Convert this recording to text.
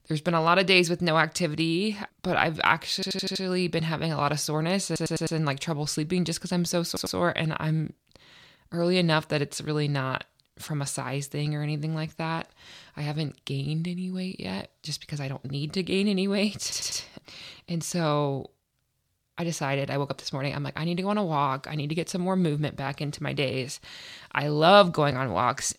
there's been a lot of days with no activity, but I've actually been having a lot of soreness and like trouble sleeping just because I'm so sore and I'm. Early enough that it's really not from a size thing or anything like that. I haven't gained any weight yet, just because I don't need to gain any weight. And so I decided, I woke up this morning, I'm like, I need to go on a walk. I need to get some more movement back into my days. I love going on walks,